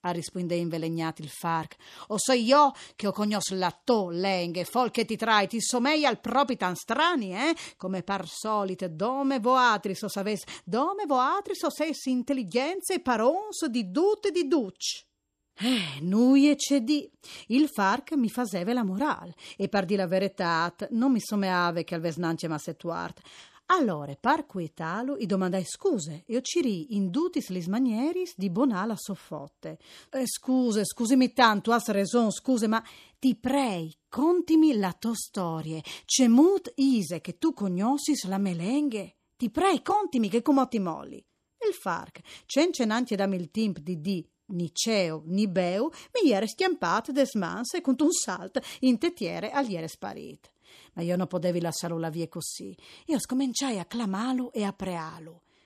risponde invelegnati il Farc. O so io, che ho cognos la leng, e fol che ti trai, ti someia al propri tan strani, eh? Come par solite, dome voatri so saves, dome voatri so sessi intelligenze, e par di dute di duc. Eh, nui eccedi. Il Farc mi fa seve la morale, e par di la verità, non mi sommeava ave che alvesnance m'asse allora, Parco Italo i domandai scuse, e occiri in dutis les manieris di Bonala soffotte. Eh, scuse, scusimi tanto, hai reson scuse, ma ti prei, contimi la tua storie. Cemut ise che tu conosci la melenghe? Ti prei, contimi che come ti E Il farc, cencenanti da il timp di di, ni, ni beu, mi era schiampato de e cont un salt in tettiere all'ere sparit. Ma io non potevi lasciarlo la vie così, Io scominciai a clamarlo e a prealo.